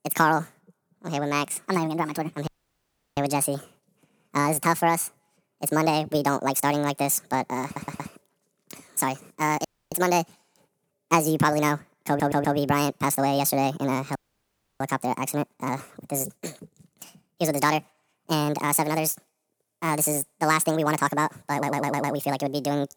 it's Carl. I'm here with Max. I'm not even going to drop my Twitter. I'm here with Jesse. Uh this is tough for us. It's Monday. We don't like starting like this, but uh Sorry. Uh it's Monday as you probably know kobe bryant passed away yesterday in a helicopter accident uh, with his he was with his daughter and uh, seven others uh, this is the last thing we want to talk about but we feel like it would be doing